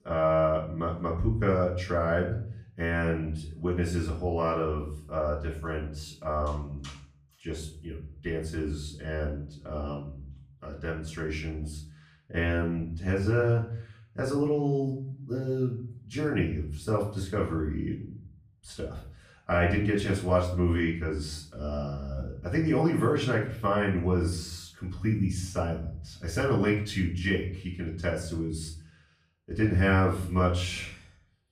uh, Mapuka tribe. And witnesses a whole lot of uh, different, um, just you know, dances and um, uh, demonstrations, and has a has a little uh, journey of self discovery and stuff. I didn't get a chance to watch the movie because uh, I think the only version I could find was completely silent. I sent a link to Jake. He can attest it was it didn't have much